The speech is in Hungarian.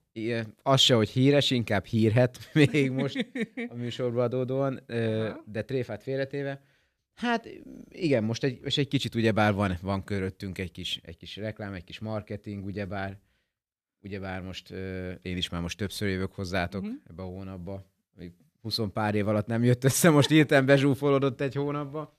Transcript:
Ilyen. Az se, hogy híres, inkább hírhet még most a műsorba adódóan, de tréfát félretéve. Hát igen, most egy, és egy kicsit ugyebár van, van köröttünk egy kis, egy kis reklám, egy kis marketing, ugyebár, ugyebár most én is már most többször jövök hozzátok mm-hmm. ebbe a hónapba, még 20 pár év alatt nem jött össze, most írtam, bezsúfolodott egy hónapba.